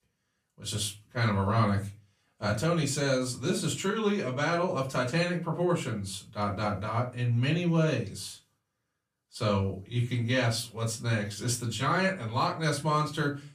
which is kind of ironic uh, tony says this is truly a battle of titanic proportions dot dot dot in many ways so you can guess what's next it's the giant and loch ness monster